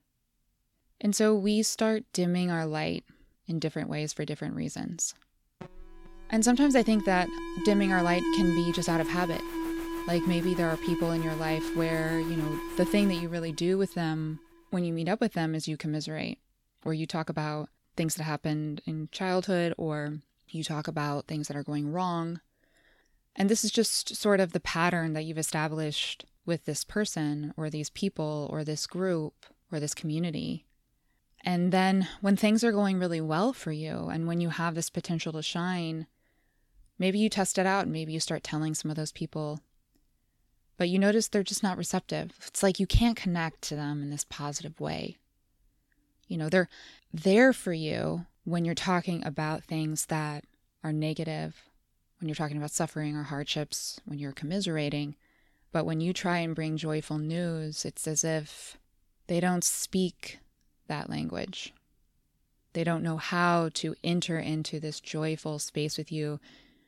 and so we start dimming our light in different ways for different reasons and sometimes i think that dimming our light can be just out of habit like, maybe there are people in your life where, you know, the thing that you really do with them when you meet up with them is you commiserate or you talk about things that happened in childhood or you talk about things that are going wrong. And this is just sort of the pattern that you've established with this person or these people or this group or this community. And then when things are going really well for you and when you have this potential to shine, maybe you test it out and maybe you start telling some of those people. But you notice they're just not receptive. It's like you can't connect to them in this positive way. You know, they're there for you when you're talking about things that are negative, when you're talking about suffering or hardships, when you're commiserating. But when you try and bring joyful news, it's as if they don't speak that language. They don't know how to enter into this joyful space with you,